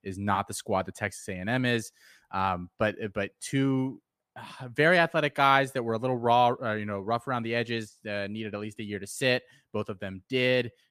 is not the squad that Texas A and M is. Um, but but two very athletic guys that were a little raw, uh, you know, rough around the edges, uh, needed at least a year to sit. Both of them did.